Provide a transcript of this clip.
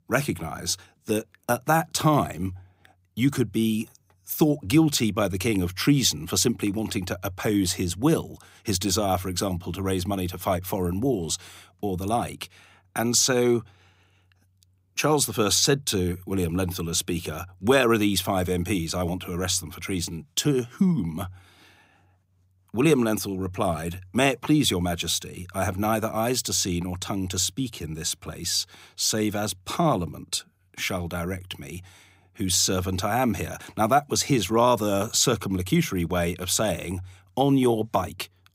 recognise, that at that time you could be thought guilty by the King of treason for simply wanting to oppose his will, his desire, for example, to raise money to fight foreign wars or the like. And so. Charles I said to William Lenthal, a speaker, where are these five MPs? I want to arrest them for treason. To whom? William Lenthal replied, may it please your majesty, I have neither eyes to see nor tongue to speak in this place, save as Parliament shall direct me, whose servant I am here. Now, that was his rather circumlocutory way of saying, on your bike,